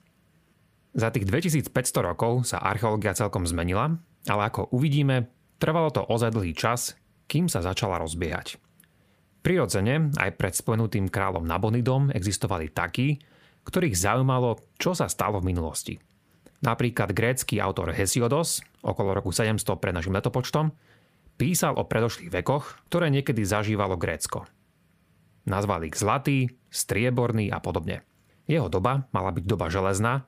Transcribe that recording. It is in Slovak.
Za tých 2500 rokov sa archeológia celkom zmenila, ale ako uvidíme, trvalo to ozaj dlhý čas, kým sa začala rozbiehať. Prirodzene aj pred spojenutým kráľom Nabonidom existovali takí, ktorých zaujímalo, čo sa stalo v minulosti. Napríklad grécky autor Hesiodos, okolo roku 700 pred našim letopočtom, písal o predošlých vekoch, ktoré niekedy zažívalo Grécko. Nazval ich zlatý, strieborný a podobne. Jeho doba mala byť doba železná